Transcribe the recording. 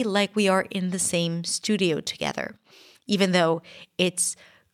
like we are in the same studio together even though it's